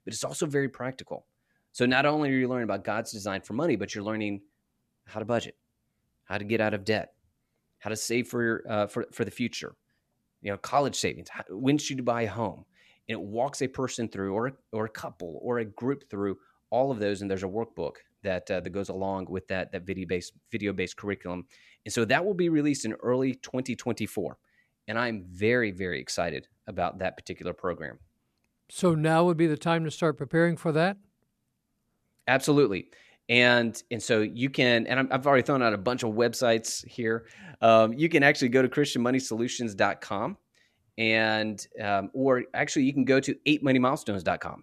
but it's also very practical. So not only are you learning about God's design for money, but you're learning how to budget, how to get out of debt, how to save for your, uh, for for the future, you know, college savings. When should you buy a home? And It walks a person through, or a, or a couple, or a group through all of those. And there's a workbook. That, uh, that goes along with that that video-based video-based curriculum and so that will be released in early 2024 and i'm very very excited about that particular program so now would be the time to start preparing for that absolutely and and so you can and I'm, i've already thrown out a bunch of websites here um, you can actually go to christianmoneysolutions.com and um, or actually you can go to 8moneymilestones.com